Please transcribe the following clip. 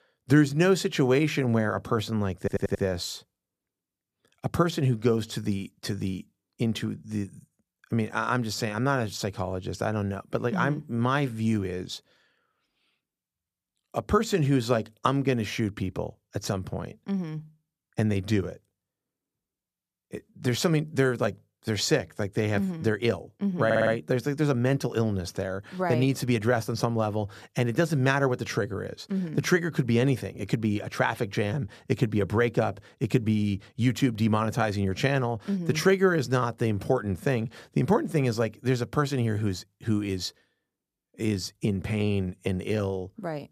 there's no situation where a person like this, a person who goes to the, to the, into the, I mean, I, I'm just saying, I'm not a psychologist. I don't know. But like, mm-hmm. I'm, my view is a person who's like, I'm going to shoot people at some point. Mm-hmm. And they do it. it. There's something they're like they're sick, like they have mm-hmm. they're ill, mm-hmm. right? There's like there's a mental illness there right. that needs to be addressed on some level. And it doesn't matter what the trigger is. Mm-hmm. The trigger could be anything. It could be a traffic jam. It could be a breakup. It could be YouTube demonetizing your channel. Mm-hmm. The trigger is not the important thing. The important thing is like there's a person here who's who is is in pain and ill, right.